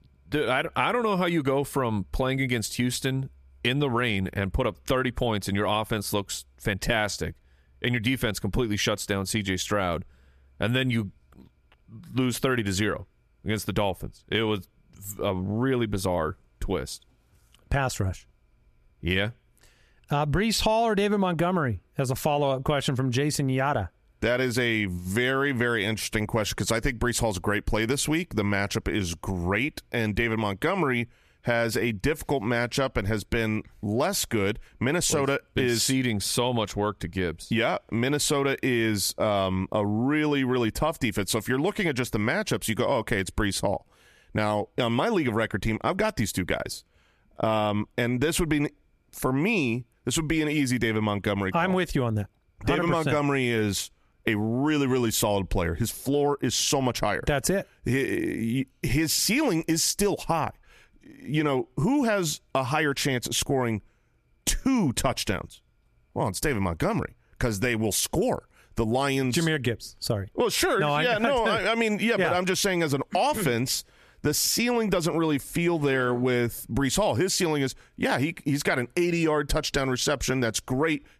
was i don't know how you go from playing against houston in the rain and put up 30 points and your offense looks fantastic and your defense completely shuts down cj stroud and then you lose 30 to 0 against the dolphins it was a really bizarre twist pass rush yeah uh, brees hall or david montgomery has a follow-up question from jason Yatta. That is a very, very interesting question because I think Brees Hall's a great play this week. The matchup is great. And David Montgomery has a difficult matchup and has been less good. Minnesota well, he's is... seeding so much work to Gibbs. Yeah. Minnesota is um, a really, really tough defense. So if you're looking at just the matchups, you go, oh, okay, it's Brees Hall. Now, on my League of Record team, I've got these two guys. Um, and this would be, for me, this would be an easy David Montgomery call. I'm with you on that. 100%. David Montgomery is... A really, really solid player. His floor is so much higher. That's it. His ceiling is still high. You know who has a higher chance of scoring two touchdowns? Well, it's David Montgomery because they will score. The Lions. Jameer Gibbs. Sorry. Well, sure. No, yeah. I no. To. I mean, yeah, yeah. But I'm just saying, as an offense, the ceiling doesn't really feel there with Brees Hall. His ceiling is. Yeah he he's got an 80 yard touchdown reception. That's great.